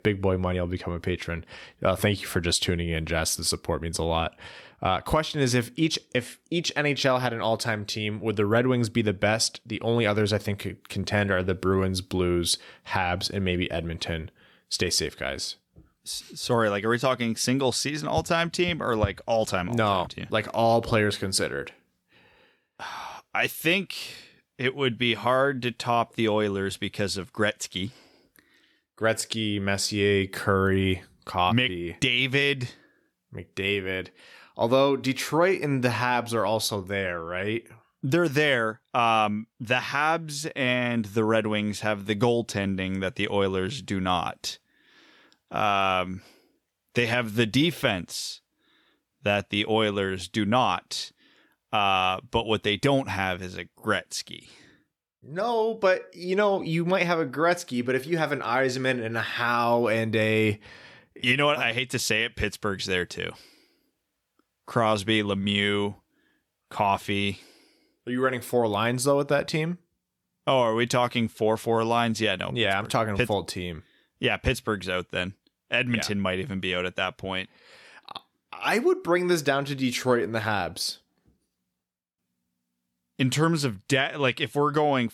big boy money, I'll become a patron. Uh, thank you for just tuning in, Jass. The support means a lot. Uh, question is if each if each NHL had an all-time team, would the Red Wings be the best? The only others I think could contend are the Bruins, Blues, Habs, and maybe Edmonton. Stay safe, guys. S- sorry, like are we talking single season all-time team or like all-time all-time? No, team? like all players considered. I think it would be hard to top the Oilers because of Gretzky. Gretzky, Messier, Curry, Coffee. McDavid. McDavid. Although Detroit and the Habs are also there, right? They're there. Um, the Habs and the Red Wings have the goaltending that the Oilers do not. Um, they have the defense that the Oilers do not. Uh, but what they don't have is a Gretzky. No, but you know, you might have a Gretzky, but if you have an Eisman and a Howe and a. You know what? I hate to say it. Pittsburgh's there too. Crosby, Lemieux, Coffee. Are you running four lines though with that team? Oh, are we talking four, four lines? Yeah, no. Yeah, Pittsburgh. I'm talking a Pitt- full team. Yeah, Pittsburgh's out then. Edmonton yeah. might even be out at that point. I would bring this down to Detroit and the Habs. In terms of debt, like if we're going